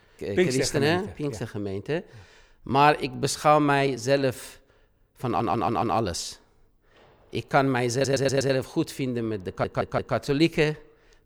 Christen, uh, Pinkstergemeente. Pinkster ja. Maar ik beschouw mijzelf van alles. Ik kan mijzelf goed vinden met de katholieken,